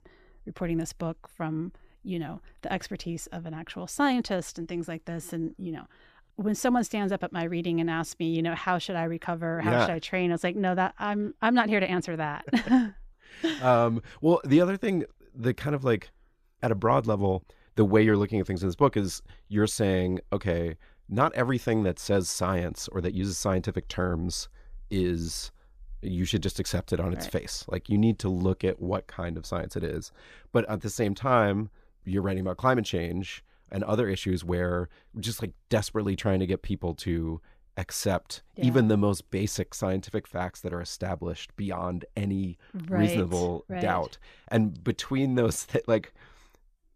reporting this book from. You know the expertise of an actual scientist and things like this. And you know, when someone stands up at my reading and asks me, you know, how should I recover? How yeah. should I train? I was like, no, that I'm I'm not here to answer that. um, well, the other thing, the kind of like, at a broad level, the way you're looking at things in this book is you're saying, okay, not everything that says science or that uses scientific terms is you should just accept it on right. its face. Like you need to look at what kind of science it is. But at the same time. You're writing about climate change and other issues where we're just like desperately trying to get people to accept yeah. even the most basic scientific facts that are established beyond any right, reasonable right. doubt. And between those, th- like,